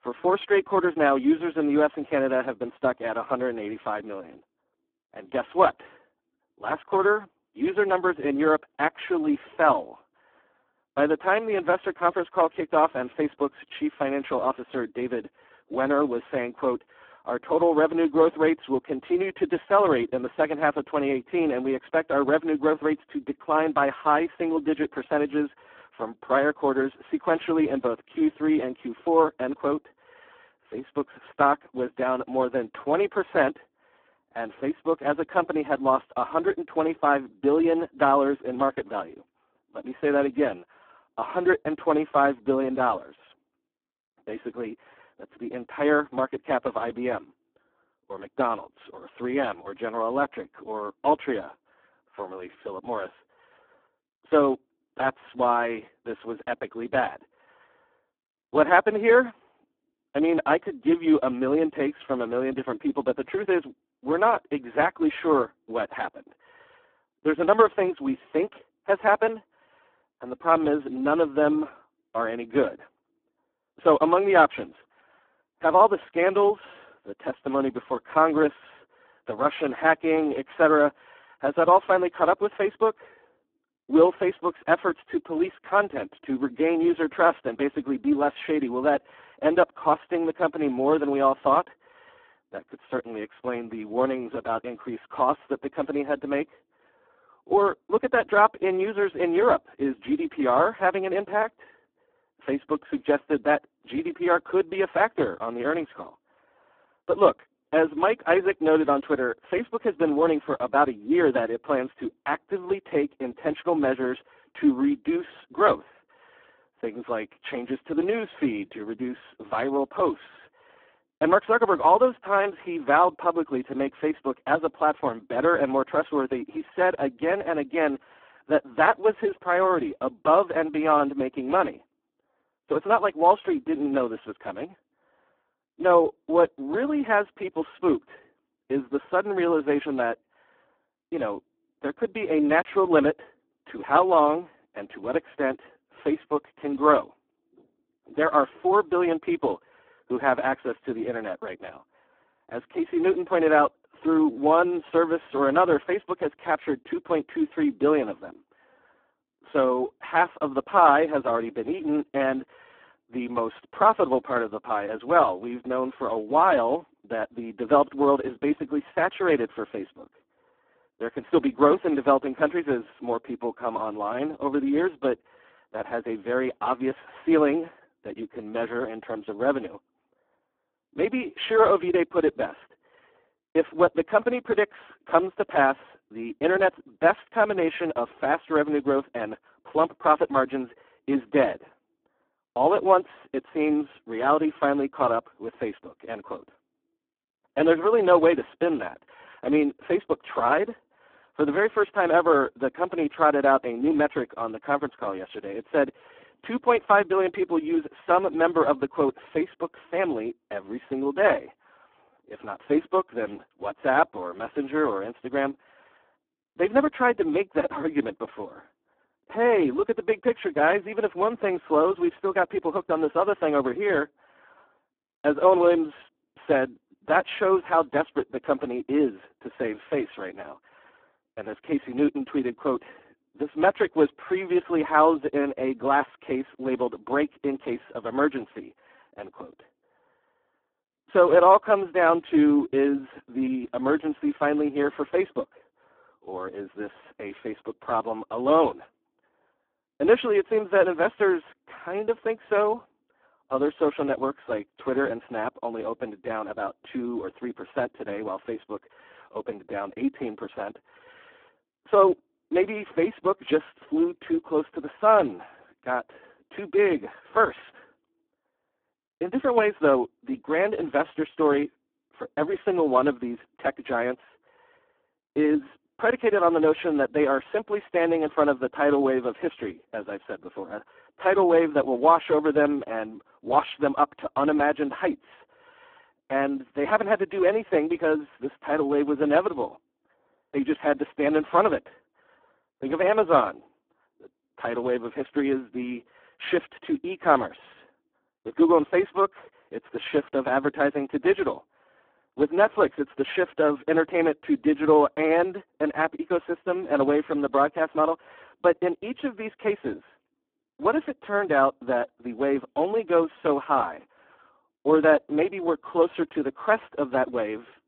For four straight quarters now, users in the US and Canada have been stuck at 185 million. And guess what? Last quarter, user numbers in Europe actually fell. By the time the investor conference call kicked off and Facebook's chief financial officer, David Wenner, was saying, quote, Our total revenue growth rates will continue to decelerate in the second half of 2018, and we expect our revenue growth rates to decline by high single digit percentages from prior quarters sequentially in both Q3 and Q4, end quote. Facebook's stock was down more than 20%. And Facebook as a company had lost $125 billion in market value. Let me say that again $125 billion. Basically, that's the entire market cap of IBM or McDonald's or 3M or General Electric or Altria, formerly Philip Morris. So that's why this was epically bad. What happened here? I mean, I could give you a million takes from a million different people, but the truth is, we're not exactly sure what happened there's a number of things we think has happened and the problem is none of them are any good so among the options have all the scandals the testimony before congress the russian hacking etc has that all finally caught up with facebook will facebook's efforts to police content to regain user trust and basically be less shady will that end up costing the company more than we all thought that could certainly explain the warnings about increased costs that the company had to make. Or look at that drop in users in Europe. Is GDPR having an impact? Facebook suggested that GDPR could be a factor on the earnings call. But look, as Mike Isaac noted on Twitter, Facebook has been warning for about a year that it plans to actively take intentional measures to reduce growth. Things like changes to the news feed to reduce viral posts. And Mark Zuckerberg, all those times he vowed publicly to make Facebook as a platform better and more trustworthy, he said again and again that that was his priority above and beyond making money. So it's not like Wall Street didn't know this was coming. No, what really has people spooked is the sudden realization that, you know, there could be a natural limit to how long and to what extent Facebook can grow. There are 4 billion people. Who have access to the internet right now? As Casey Newton pointed out, through one service or another, Facebook has captured 2.23 billion of them. So half of the pie has already been eaten, and the most profitable part of the pie as well. We've known for a while that the developed world is basically saturated for Facebook. There can still be growth in developing countries as more people come online over the years, but that has a very obvious ceiling that you can measure in terms of revenue maybe shira ovide put it best if what the company predicts comes to pass the internet's best combination of fast revenue growth and plump profit margins is dead all at once it seems reality finally caught up with facebook end quote and there's really no way to spin that i mean facebook tried for the very first time ever the company trotted out a new metric on the conference call yesterday it said 2.5 billion people use some member of the quote Facebook family every single day. If not Facebook, then WhatsApp or Messenger or Instagram. They've never tried to make that argument before. Hey, look at the big picture, guys. Even if one thing slows, we've still got people hooked on this other thing over here. As Owen Williams said, that shows how desperate the company is to save face right now. And as Casey Newton tweeted, quote, this metric was previously housed in a glass case labeled break in case of emergency end quote so it all comes down to is the emergency finally here for facebook or is this a facebook problem alone initially it seems that investors kind of think so other social networks like twitter and snap only opened down about 2 or 3% today while facebook opened down 18% so Maybe Facebook just flew too close to the sun, got too big first. In different ways, though, the grand investor story for every single one of these tech giants is predicated on the notion that they are simply standing in front of the tidal wave of history, as I've said before, a tidal wave that will wash over them and wash them up to unimagined heights. And they haven't had to do anything because this tidal wave was inevitable. They just had to stand in front of it. Think of Amazon. The tidal wave of history is the shift to e commerce. With Google and Facebook, it's the shift of advertising to digital. With Netflix, it's the shift of entertainment to digital and an app ecosystem and away from the broadcast model. But in each of these cases, what if it turned out that the wave only goes so high, or that maybe we're closer to the crest of that wave